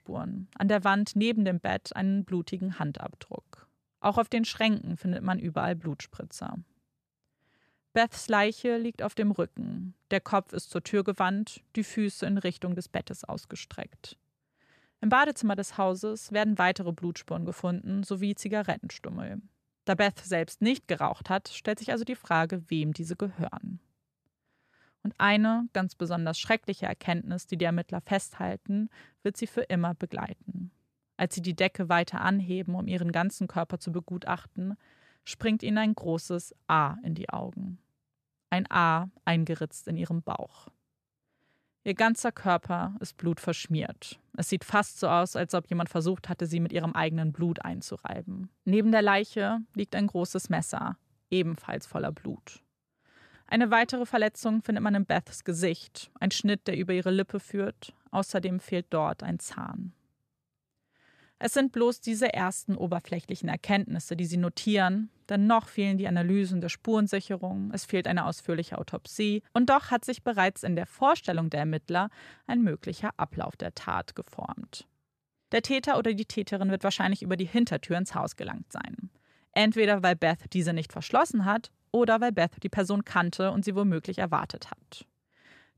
an der Wand neben dem Bett einen blutigen Handabdruck. Auch auf den Schränken findet man überall Blutspritzer. Beths Leiche liegt auf dem Rücken, der Kopf ist zur Tür gewandt, die Füße in Richtung des Bettes ausgestreckt. Im Badezimmer des Hauses werden weitere Blutspuren gefunden, sowie Zigarettenstummel. Da Beth selbst nicht geraucht hat, stellt sich also die Frage, wem diese gehören. Und eine ganz besonders schreckliche Erkenntnis, die die Ermittler festhalten, wird sie für immer begleiten. Als sie die Decke weiter anheben, um ihren ganzen Körper zu begutachten, springt ihnen ein großes A in die Augen, ein A eingeritzt in ihrem Bauch. Ihr ganzer Körper ist blutverschmiert, es sieht fast so aus, als ob jemand versucht hatte, sie mit ihrem eigenen Blut einzureiben. Neben der Leiche liegt ein großes Messer, ebenfalls voller Blut. Eine weitere Verletzung findet man in Beths Gesicht, ein Schnitt, der über ihre Lippe führt, außerdem fehlt dort ein Zahn. Es sind bloß diese ersten oberflächlichen Erkenntnisse, die sie notieren, denn noch fehlen die Analysen der Spurensicherung, es fehlt eine ausführliche Autopsie, und doch hat sich bereits in der Vorstellung der Ermittler ein möglicher Ablauf der Tat geformt. Der Täter oder die Täterin wird wahrscheinlich über die Hintertür ins Haus gelangt sein, entweder weil Beth diese nicht verschlossen hat, oder weil Beth die Person kannte und sie womöglich erwartet hat.